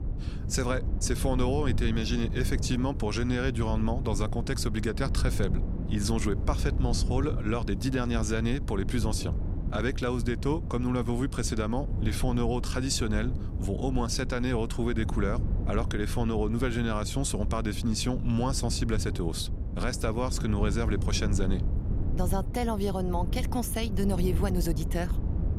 C'est vrai, ces fonds en euros ont été imaginés effectivement pour générer du rendement dans un contexte obligataire très faible. Ils ont joué parfaitement ce rôle lors des dix dernières années pour les plus anciens. Avec la hausse des taux, comme nous l'avons vu précédemment, les fonds en euros traditionnels vont au moins cette année retrouver des couleurs, alors que les fonds en euros nouvelle génération seront par définition moins sensibles à cette hausse. Reste à voir ce que nous réservent les prochaines années. Dans un tel environnement, quels conseils donneriez-vous à nos auditeurs